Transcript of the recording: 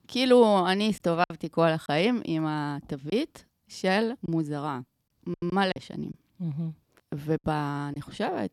כאילו אני הסתובבתי כל החיים עם התווית של מוזרה. מלא שנים. Mm-hmm. ואני